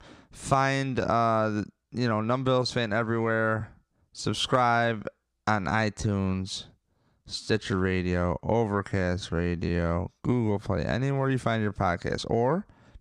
Find, uh, you know, Numbills Fan everywhere. Subscribe on iTunes, Stitcher Radio, Overcast Radio, Google Play, anywhere you find your podcast. Or